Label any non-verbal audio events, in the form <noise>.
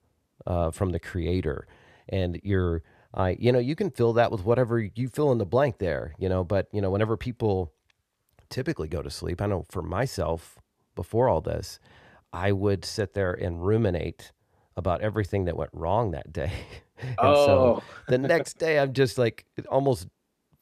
uh, from the creator. And you're, I you know, you can fill that with whatever you fill in the blank there, you know, but, you know, whenever people typically go to sleep, I know for myself, before all this i would sit there and ruminate about everything that went wrong that day <laughs> and oh. so the next day i'm just like almost